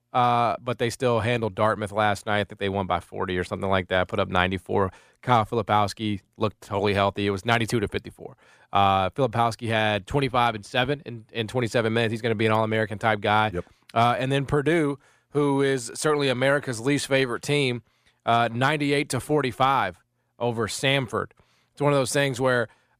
uh, but they still handled Dartmouth last night. I think they won by forty or something like that. Put up ninety-four. Kyle Filipowski looked totally healthy. It was ninety-two to fifty-four. Uh, Filipowski had twenty-five and seven in, in twenty-seven minutes. He's going to be an All-American type guy. Yep. Uh, and then Purdue, who is certainly America's least favorite team, uh, ninety-eight to forty-five over Samford. It's one of those things where.